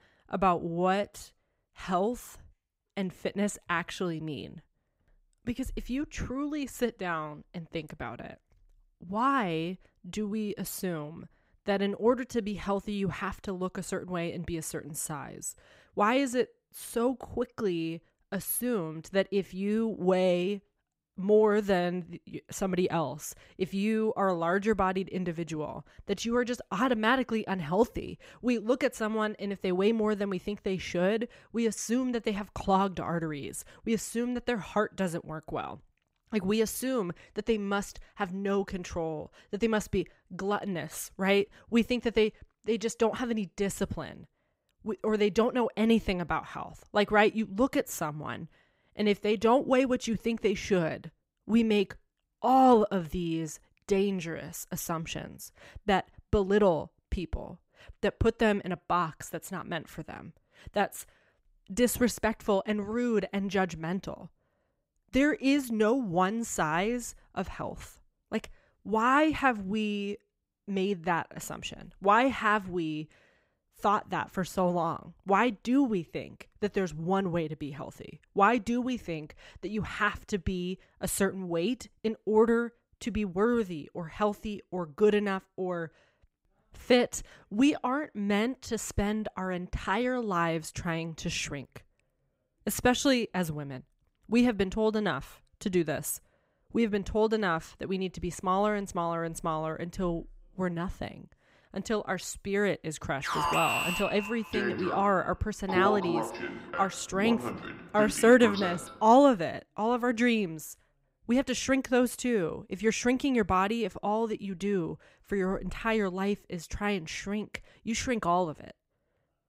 about what health and fitness actually mean. Because if you truly sit down and think about it, why do we assume that in order to be healthy, you have to look a certain way and be a certain size? Why is it so quickly assumed that if you weigh more than somebody else. If you are a larger bodied individual, that you are just automatically unhealthy. We look at someone and if they weigh more than we think they should, we assume that they have clogged arteries. We assume that their heart doesn't work well. Like we assume that they must have no control, that they must be gluttonous, right? We think that they they just don't have any discipline we, or they don't know anything about health. Like right, you look at someone and if they don't weigh what you think they should, we make all of these dangerous assumptions that belittle people, that put them in a box that's not meant for them, that's disrespectful and rude and judgmental. There is no one size of health. Like, why have we made that assumption? Why have we? Thought that for so long. Why do we think that there's one way to be healthy? Why do we think that you have to be a certain weight in order to be worthy or healthy or good enough or fit? We aren't meant to spend our entire lives trying to shrink, especially as women. We have been told enough to do this. We have been told enough that we need to be smaller and smaller and smaller until we're nothing. Until our spirit is crushed as well, until everything that we are, our personalities, our strength, our assertiveness, all of it, all of our dreams, we have to shrink those too. If you're shrinking your body, if all that you do for your entire life is try and shrink, you shrink all of it.